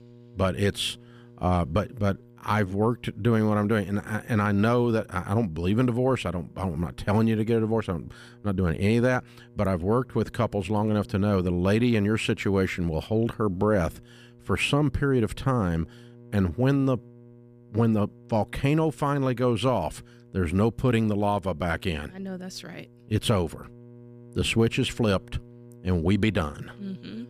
but it's uh, but but i've worked doing what i'm doing and i, and I know that i don't believe in divorce I don't, I don't i'm not telling you to get a divorce i'm not doing any of that but i've worked with couples long enough to know the lady in your situation will hold her breath for some period of time and when the when the volcano finally goes off there's no putting the lava back in i know that's right it's over the switch is flipped and we be done, mm-hmm.